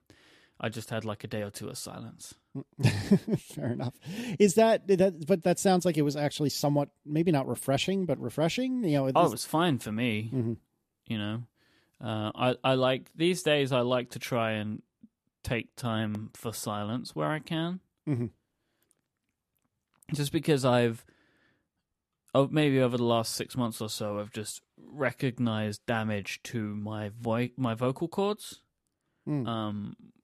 I just had like a day or two of silence. Fair enough. Is that, that But that sounds like it was actually somewhat, maybe not refreshing, but refreshing. You know, it was, oh, it was fine for me. Mm-hmm. You know, uh, I I like these days. I like to try and take time for silence where I can, mm-hmm. just because I've, Oh, maybe over the last six months or so, I've just recognized damage to my voice, my vocal cords, mm. um